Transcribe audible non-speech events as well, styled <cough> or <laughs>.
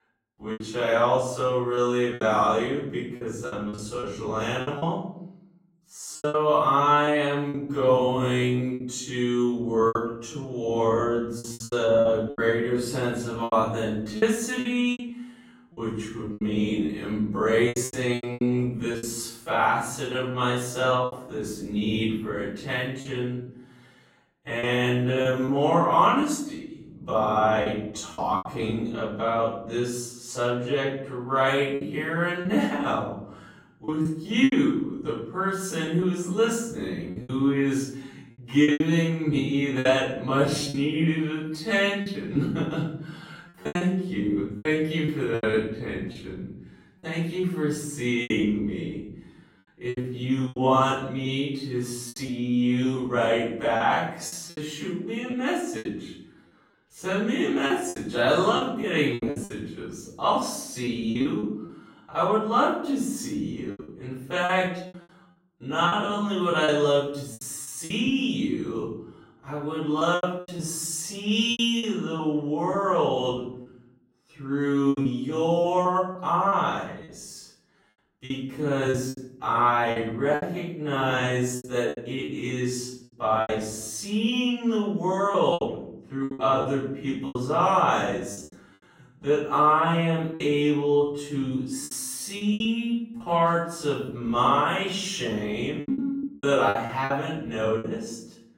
which I also really value because I'm a social animal. So, I am going to work towards a greater sense of authenticity, which would mean embracing this facet of myself, this need for attention, and more honesty by talking about this subject right here and now with you, the person who's listening, who is giving me that much needed attention. <laughs> Thank you. Thank you for that attention. Thank you for seeing me. If you want me to see you right back, so shoot me a message. Send me a message. I love getting messages. I'll see you. I would love to see you. In fact, not only would I love to see you, I would love to see the world through your eyes because I recognize that it is by seeing the world through other people's eyes that I am able to see parts of my shame that I haven't noticed.